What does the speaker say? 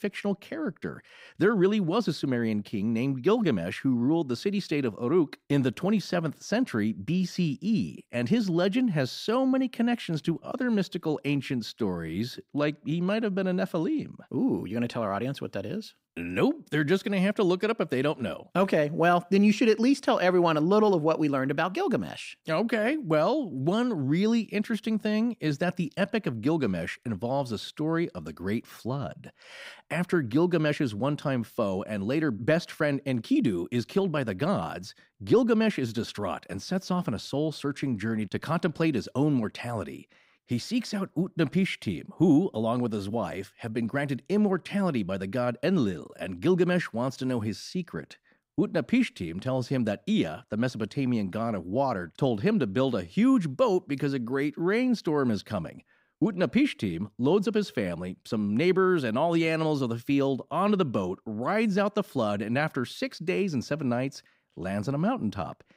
character. There really was a Sumerian king named Gilgamesh who ruled the city-state of Uruk in the 27th century BCE, And his legend has so many connections to other mystical ancient stories, like he might have been a Nephilim. Ooh, you going to tell our audience what that is? Nope, they're just going to have to look it up if they don't know. Okay, well, then you should at least tell everyone a little of what we learned about Gilgamesh. Okay, well, one really interesting thing is that the Epic of Gilgamesh involves a story of the Great Flood. After Gilgamesh's one time foe and later best friend Enkidu is killed by the gods, Gilgamesh is distraught and sets off on a soul searching journey to contemplate his own mortality. He seeks out Utnapishtim, who, along with his wife, have been granted immortality by the god Enlil, and Gilgamesh wants to know his secret. Utnapishtim tells him that Ea, the Mesopotamian god of water, told him to build a huge boat because a great rainstorm is coming. Utnapishtim loads up his family, some neighbors, and all the animals of the field onto the boat, rides out the flood, and after six days and seven nights, lands on a mountaintop.